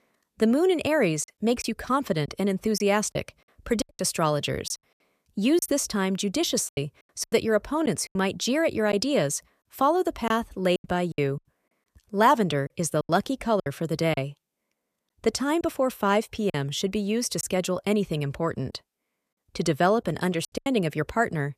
The moon in Aries makes you confident and enthusiastic, predict astrologers. Use this time judiciously so that your opponents who might jeer at your ideas. Follow the path laid by you. Lavender is the lucky color for the day. The time before 5 p.m. should be used to schedule anything important. To develop an understanding of your partner